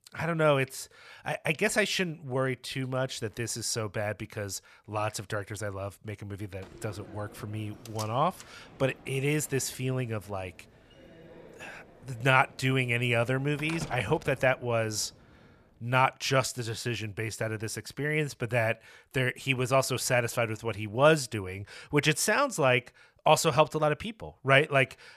I don't know. It's. I, I guess I shouldn't worry too much that this is so bad because lots of directors I love make a movie that doesn't work for me one off. But it is this feeling of like not doing any other movies. I hope that that was not just the decision based out of this experience, but that there he was also satisfied with what he was doing, which it sounds like. Also helped a lot of people, right? Like